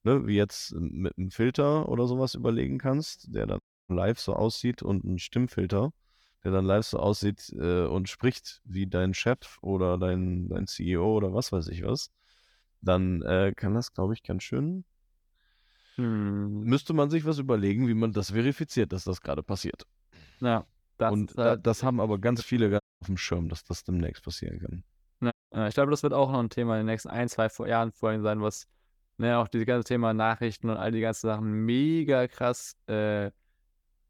ne, wie jetzt mit einem Filter oder sowas überlegen kannst, der dann einfach live so aussieht und ein Stimmfilter, der dann live so aussieht äh, und spricht wie dein Chef oder dein, dein CEO oder was weiß ich was, dann äh, kann das, glaube ich, ganz schön hm. müsste man sich was überlegen, wie man das verifiziert, dass das gerade passiert. Ja. Das und hat... das, das haben aber ganz viele gar auf dem Schirm, dass das demnächst passieren kann. Ja, ich glaube, das wird auch noch ein Thema in den nächsten ein, zwei Jahren vorhin sein, was ja, ne, auch dieses ganze Thema Nachrichten und all die ganzen Sachen mega krass äh,